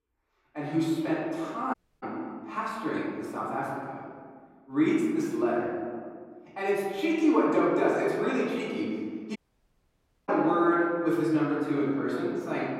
and who spent time pastoring in South Africa, reads this letter. And it's cheeky what Doak does. It's really cheeky. He a word with his number two in person saying,